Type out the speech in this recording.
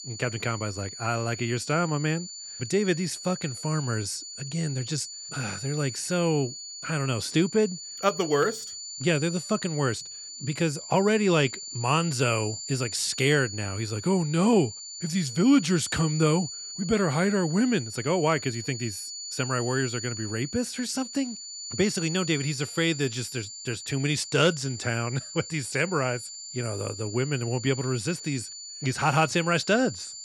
and captain combine is like i like it your style my man but David, these fucking farmers again—they're just—they're uh, like so—I don't know—stupid. Of uh, the worst. Yeah, they're the fucking worst. Because already, like Monzo is like scared now. He's like, "Oh no! If these villagers come, though, we better hide our women." It's like, "Oh why?" Because you think these samurai warriors are going to be rapists or something? Basically, no, David. He's afraid that just there's there's too many studs in town with these samurais. You know, the the women won't be able to resist these. He's hot, hot samurai studs.